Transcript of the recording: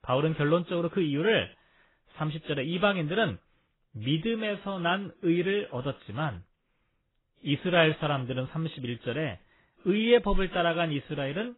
바울은 결론적으로 그 이유를 30절에 이방인들은 믿음에서 난 의를 얻었지만 이스라엘 사람들은 31절에 의의 법을 따라간 이스라엘은